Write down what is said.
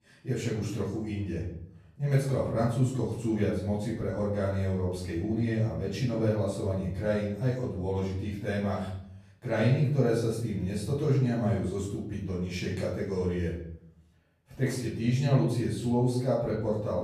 je však už trochu inde. Nemecko a Francúzsko chcú viac moci pre orgány Európskej únie a väčšinové hlasovanie krajín aj o dôležitých témach. Krajiny, ktoré sa s tým nestotožnia, majú zostúpiť do nižšej kategórie. V texte týždňa Lucie Sulovská pre portál